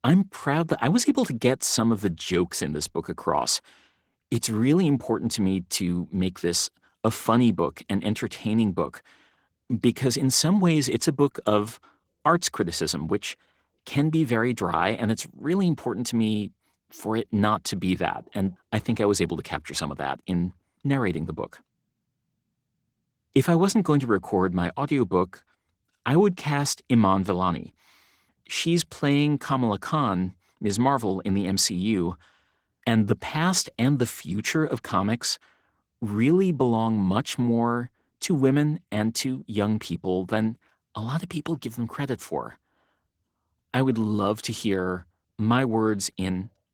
I'm proud that I was able to get some of the jokes in this book across. It's really important to me to make this a funny book, an entertaining book, because in some ways it's a book of arts criticism, which can be very dry, and it's really important to me for it not to be that. And I think I was able to capture some of that in narrating the book. If I wasn't going to record my audiobook, I would cast Iman Villani. She's playing Kamala Khan, Ms. Marvel in the MCU, and the past and the future of comics, Really belong much more to women and to young people than a lot of people give them credit for. I would love to hear my words in